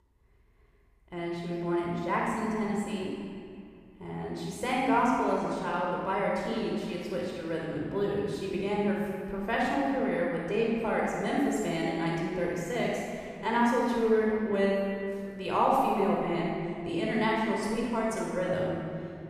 And she was born in Jackson, Tennessee. And she sang gospel as a child, but by her teens, she had switched to rhythm and blues. She began her f- professional career with Dave Clark's Memphis Band in 1936 and also toured with f- the all female band, the International Sweethearts of Rhythm